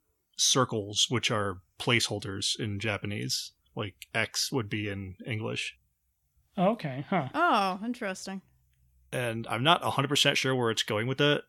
circles, which are placeholders in Japanese. Like X would be in English. Okay. huh. Oh, interesting. And I'm not 100 percent sure where it's going with it,